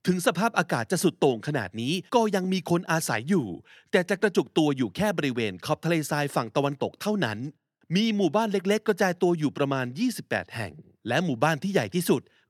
่ถึงสภาพอากาศจะสุดโต่งขนาดนี้ก็ยังมีคนอาศัยอยู่แต่จะกระจุกตัวอยู่แค่บริเวณขอบทะเลทรายฝั่งตะวันตกเท่านั้นมีหมู่บ้านเล็กๆกระจายตัวอยู่ประมาณ28แห่งและหมู่บ้านที่ใหญ่ที่สุด